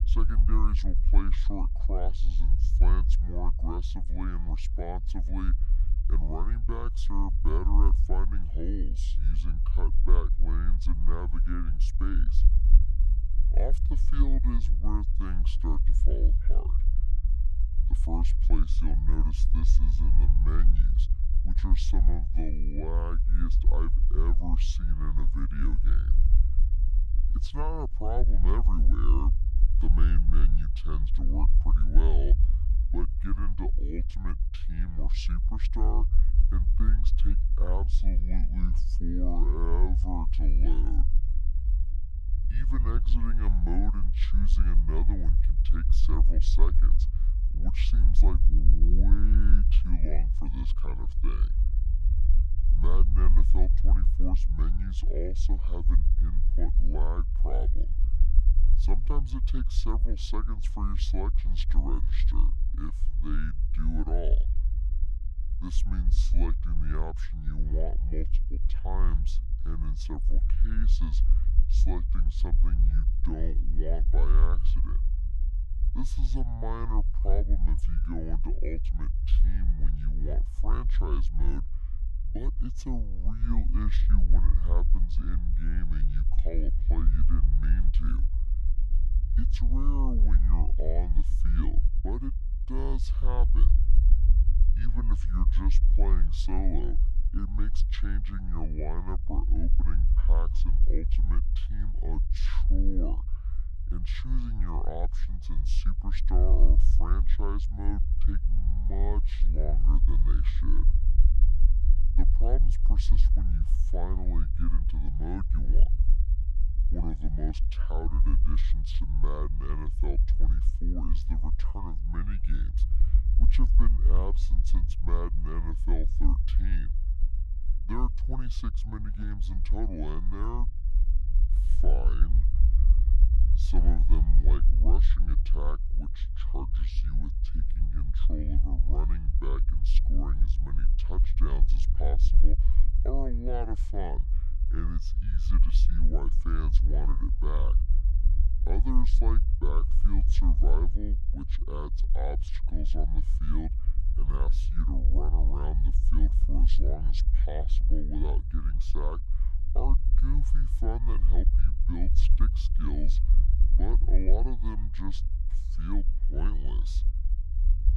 Secondaries will play short crosses and slants more aggressively and responsively. And running backs are better at finding holes, using cutback lanes, and navigating space. Off the field is where things start to fall apart. The first place you'll notice this is in the menus, which are some of the laggiest I've ever seen in a video game. It's not a problem everywhere, the main menu tends to work pretty well, but get into Ultimate Team or Superstar and things take absolutely forever to load. Even exiting a mode and choosing another one can take several seconds, which seems like way too long for this kind of thing. Madden NFL 24's menus also have an input lag problem. Sometimes it takes several seconds for your selections to register, if they do at all this means selecting the option you want multiple times and in several cases selecting something you don't want by accident this is a minor problem if you go into ultimate team when you want franchise mode but it's a real issue when it happens in gaming you call a play you didn't mean to it's rare when you're on the field but it does happen even if you're just playing solo it makes changing your lineup or opening packs in ultimate team a chore and choosing your options in superstar or franchise mode take much longer than they should the problems persist when you finally get into the mode you want. One of the most touted additions to Madden NFL 24 is the return of minigames, which have been absent since Madden NFL 13. There are 26 minigames in total, and they're fine. Some of them, like Rushing Attack, which charges you with taking control of a running back and scoring as many touchdowns as possible, are a lot of fun, and it's easy to see why fans wanted it back. Others like Backfield Survival, which adds obstacles on the field and asks you to run around the field for as long as possible without getting sacked, are goofy fun that help you build stick skills, but a lot of them just feel pointless.